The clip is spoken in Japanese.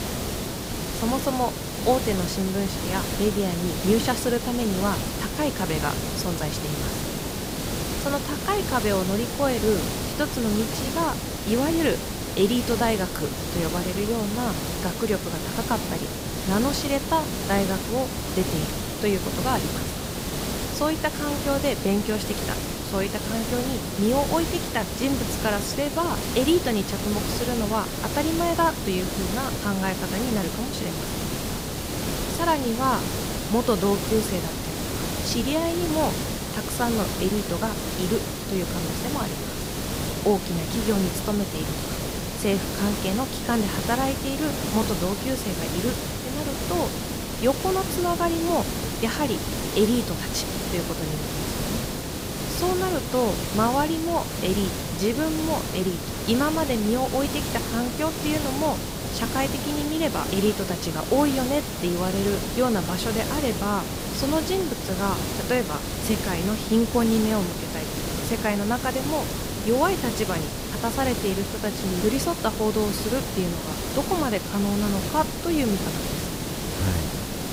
そもそも大手の新聞社やメディアに入社するためには高い壁が存在していますその高い壁を乗り越える一つの道がいわゆるエリート大学と呼ばれるような学力が高かったり名の知れた大学を出ているということがありますそういった環境で勉強してきたそういった環境に身を置いてきた人物からすればエリートに着目するのは当たり前だというふうな考え方になるかもしれませんさらには元同級生だったりとか知り合いにもたくさんのエリートがいるという可能性もあります。大きな企業に勤めているとか、政府関係の機関で働いている元同級生がいるってなると、横のつながりもやはりエリートたちということになりますよね。そうなると周りもエリート、自分もエリート、今まで身を置いてきた環境っていうのも、社会的に見ればエリートたちが多いよねって言われるような場所であればその人物が例えば世界の貧困に目を向けたり世界の中でも弱い立場に立たされている人たちに寄り添った報道をするっていうのがどこまで可能なのかという見方ですはい